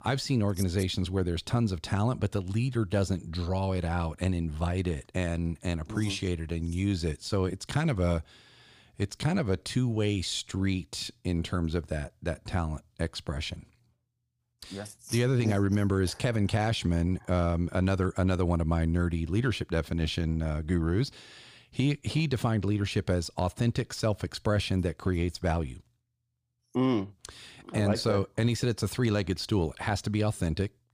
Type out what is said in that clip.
i've seen organizations where there's tons of talent but the leader doesn't draw it out and invite it and and appreciate it and use it so it's kind of a it's kind of a two-way street in terms of that that talent expression yes the other thing i remember is kevin cashman um, another another one of my nerdy leadership definition uh, gurus he he defined leadership as authentic self expression that creates value. Mm, and like so that. and he said it's a three legged stool. It has to be authentic